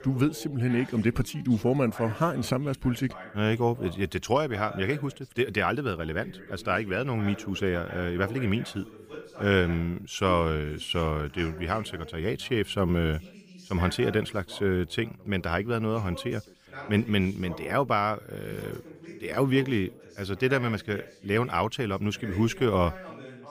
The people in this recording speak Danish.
du ved simpelthen ikke, om det parti, du er formand for, har en samværspolitik? Nej, over... ja, det tror jeg, vi har. Men jeg kan ikke huske det, for det, det, har aldrig været relevant. Altså, der har ikke været nogen mitusager, i hvert fald ikke i min tid. Øhm, så så det er jo, vi har jo en sekretariatschef, som, øh, som håndterer den slags øh, ting, men der har ikke været noget at håndtere. Men, men, men det er jo bare, øh, det er jo virkelig Altså det der med at man skal lave en aftale om, nu skal vi huske at